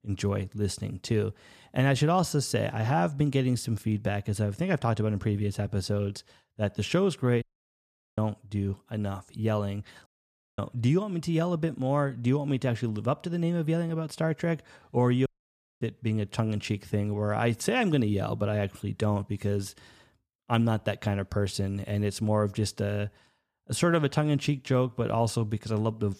enjoy listening to. And I should also say, I have been getting some feedback, as I think I've talked about in previous episodes, that the show is great, don't do enough yelling. know. Do you want me to yell a bit more? Do you want me to actually live up to the name of yelling about Star Trek? Or are you with it being a tongue in cheek thing where I say I'm going to yell, but I actually don't because I'm not that kind of person and it's more of just a. A sort of a tongue in cheek joke, but also because I love the